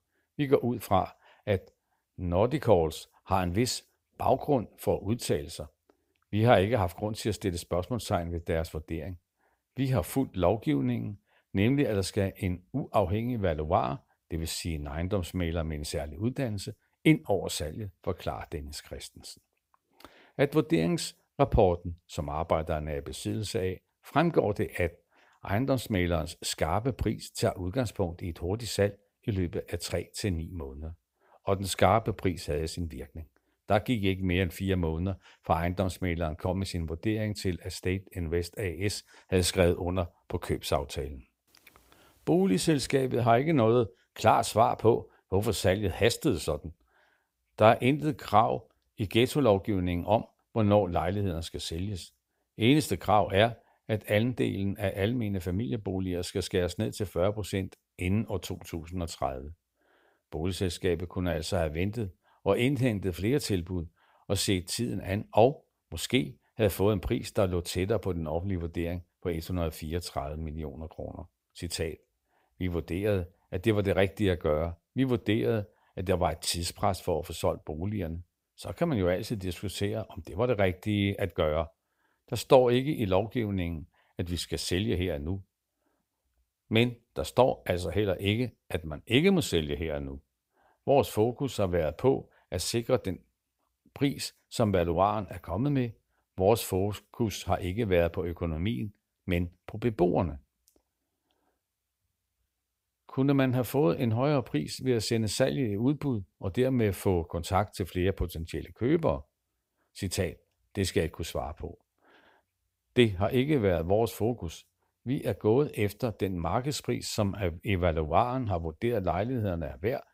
Vi går ud fra, at Nordics har en vis baggrund for udtalelser. Vi har ikke haft grund til at stille spørgsmålstegn ved deres vurdering. Vi har fuldt lovgivningen, nemlig at der skal en uafhængig valuar, det vil sige en ejendomsmaler med en særlig uddannelse, ind over salget, forklarer Dennis Christensen. At vurderingsrapporten, som arbejderne er i besiddelse af, fremgår det, at ejendomsmalerens skarpe pris tager udgangspunkt i et hurtigt salg i løbet af 3-9 måneder og den skarpe pris havde sin virkning. Der gik ikke mere end fire måneder, før ejendomsmælderen kom med sin vurdering til, at State Invest AS havde skrevet under på købsaftalen. Boligselskabet har ikke noget klart svar på, hvorfor salget hastede sådan. Der er intet krav i ghetto-lovgivningen om, hvornår lejligheder skal sælges. Eneste krav er, at andelen af almene familieboliger skal skæres ned til 40 procent inden år 2030. Boligselskabet kunne altså have ventet og indhentet flere tilbud og set tiden an og måske havde fået en pris, der lå tættere på den offentlige vurdering på 134 millioner kroner. Citat. Vi vurderede, at det var det rigtige at gøre. Vi vurderede, at der var et tidspres for at få solgt boligerne. Så kan man jo altid diskutere, om det var det rigtige at gøre. Der står ikke i lovgivningen, at vi skal sælge her nu. Men der står altså heller ikke, at man ikke må sælge her nu. Vores fokus har været på at sikre den pris, som valuaren er kommet med. Vores fokus har ikke været på økonomien, men på beboerne. Kunne man have fået en højere pris ved at sende salg i udbud og dermed få kontakt til flere potentielle købere? Citat. det skal jeg ikke kunne svare på. Det har ikke været vores fokus, vi er gået efter den markedspris, som evaluaren har vurderet at lejlighederne er værd,